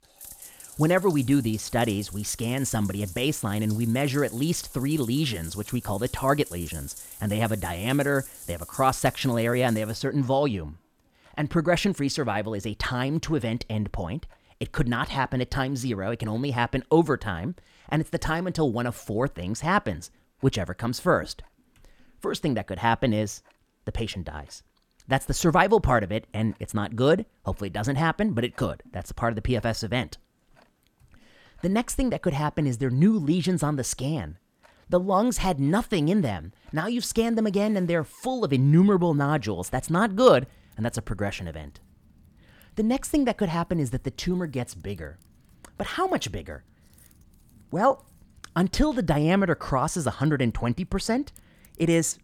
Whenever we do these studies, we scan somebody at baseline and we measure at least 3 lesions, which we call the target lesions, and they have a diameter, they have a cross-sectional area, and they have a certain volume. And progression-free survival is a time-to-event endpoint. It could not happen at time 0, it can only happen over time, and it's the time until one of four things happens, whichever comes first. First thing that could happen is the patient dies. That's the survival part of it, and it's not good, hopefully it doesn't happen, but it could. That's a part of the PFS event. The next thing that could happen is there are new lesions on the scan. The lungs had nothing in them. Now you've scanned them again and they're full of innumerable nodules. That's not good, and that's a progression event. The next thing that could happen is that the tumor gets bigger. But how much bigger? Well, until the diameter crosses 120%, it is